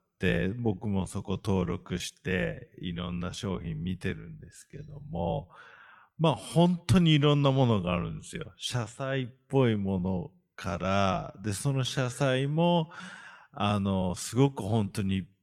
て、僕もそこ登録して、いろんな商品見てるんですけども、まあ、本当にいろんなものがあるんですよ。社債っぽいものから、で、その社債も、あの、すごく本当に